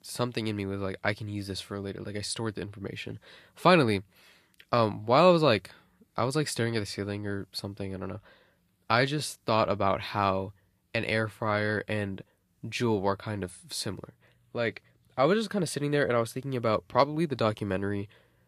something in me was like, I can use this for later. Like I stored the information. Finally, um, while I was like I was like staring at the ceiling or something, I don't know. I just thought about how an air fryer and jewel were kind of similar. Like I was just kind of sitting there and I was thinking about probably the documentary